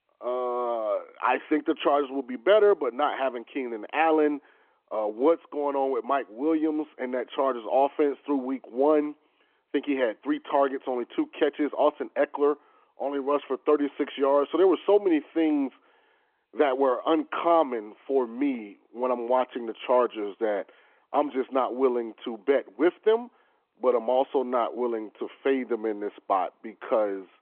Uh, I think the Chargers will be better, but not having Keenan Allen. Uh, what's going on with Mike Williams and that Chargers offense through week one? I think he had three targets, only two catches. Austin Eckler only rushed for 36 yards. So there were so many things that were uncommon for me when I'm watching the Chargers that I'm just not willing to bet with them, but I'm also not willing to fade them in this spot because